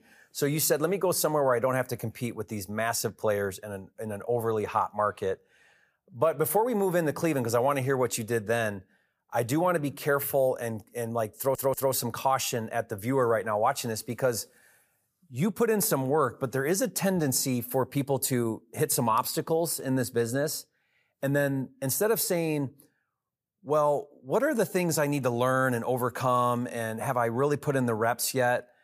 So you said, let me go somewhere where I don't have to compete with these massive players in an, in an overly hot market. But before we move into Cleveland, because I want to hear what you did then, I do want to be careful and, and like throw some caution at the viewer right now watching this because you put in some work, but there is a tendency for people to hit some obstacles in this business and then instead of saying well what are the things i need to learn and overcome and have i really put in the reps yet